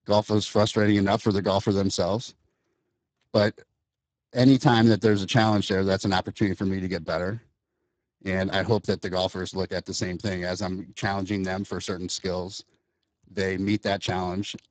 Golf is frustrating enough for the golfer themselves, but anytime that there's a challenge there, that's an opportunity for me to get better. And I hope that the golfers look at the same thing. As I'm challenging them for certain skills, they meet that challenge